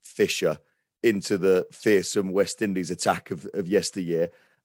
Fisher into the fearsome West Indies attack of, of yesteryear.